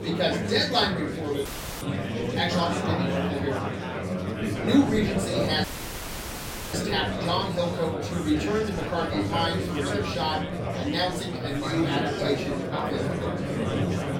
Because Deadline reported, actually I'll just read the article here. New Regency has tapped John Hillcoat to return to McCarthy's mind for another shot, announcing a new adaptation of his book.